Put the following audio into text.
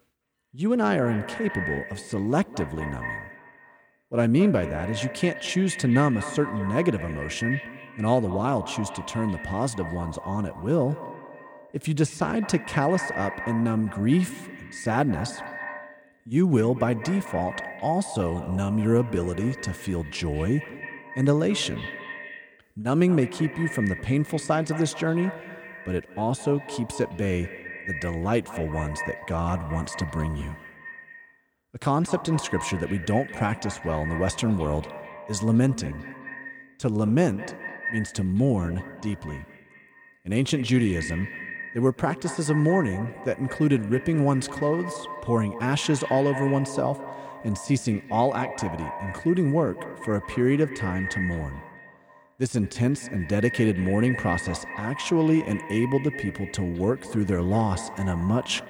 you and I are incapable of selectively numbing. What I mean by that is you can't choose to numb a certain negative emotion and all the while choose to turn the positive ones on at will. If you decide to callous up and numb grief and sadness, you will by default also numb your ability to feel joy and elation. Numbing may keep you from the painful sides of this journey, but it also keeps at bay. The delightful ones that God wants to bring you. A concept in Scripture that we don't practice well in the Western world is lamenting. To lament means to mourn deeply. In ancient Judaism, there were practices of mourning that included ripping one's clothes, pouring ashes all over oneself, and ceasing all activity, including work, for a period of time to mourn. This intense and dedicated mourning process actually enabled the people to work through their loss in a much